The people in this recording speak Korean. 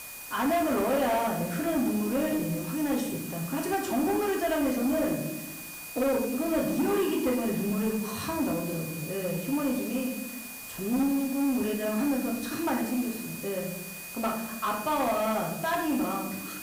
안약을 넣어야 흐르는 눈물을 예. 확인하실 수 있다. 하지만 전국 노래 자랑에서는, 오 이거는 리얼이기 때문에 눈물이 확 나오더라고요. 예 휴머니즘이 전국 노래자랑하면서 참 많이 생겼어요. 예그막 아빠와 딸이 막막